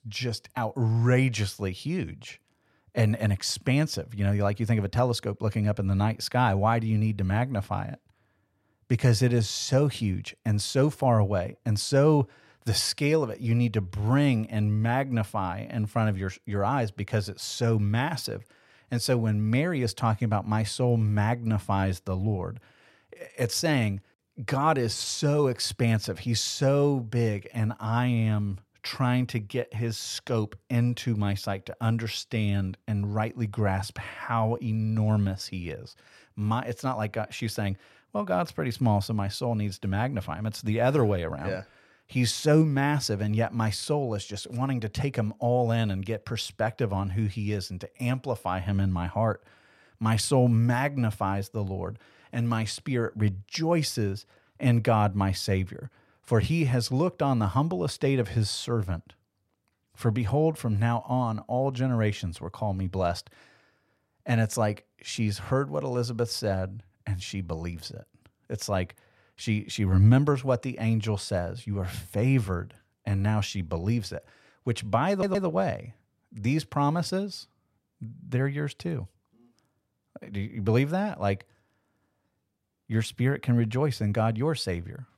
just outrageously huge and and expansive you know like you think of a telescope looking up in the night sky why do you need to magnify it? because it is so huge and so far away and so, the scale of it, you need to bring and magnify in front of your your eyes because it's so massive. And so when Mary is talking about my soul magnifies the Lord, it's saying God is so expansive, He's so big, and I am trying to get His scope into my sight to understand and rightly grasp how enormous He is. My, it's not like God, she's saying, "Well, God's pretty small, so my soul needs to magnify Him." It's the other way around. Yeah. He's so massive, and yet my soul is just wanting to take him all in and get perspective on who he is and to amplify him in my heart. My soul magnifies the Lord, and my spirit rejoices in God, my Savior. For he has looked on the humble estate of his servant. For behold, from now on, all generations will call me blessed. And it's like she's heard what Elizabeth said, and she believes it. It's like, she, she remembers what the angel says. You are favored. And now she believes it. Which, by the way, these promises, they're yours too. Do you believe that? Like, your spirit can rejoice in God, your Savior,